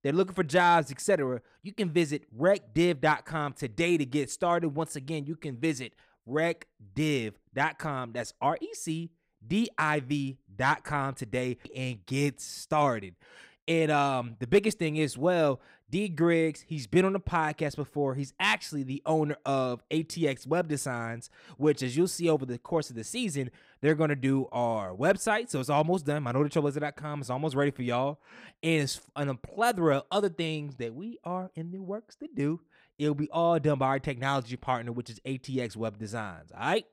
are looking for jobs, etc., you can visit recdiv.com today to get started. Once again, you can visit recdiv.com. That's R-E-C-D-I-V.com today and get started. And um, the biggest thing is, well, D Griggs, he's been on the podcast before. He's actually the owner of ATX Web Designs, which, as you'll see over the course of the season, they're going to do our website. So it's almost done. MyNototatoWizard.com is almost ready for y'all. And it's an a plethora of other things that we are in the works to do. It'll be all done by our technology partner, which is ATX Web Designs. All right.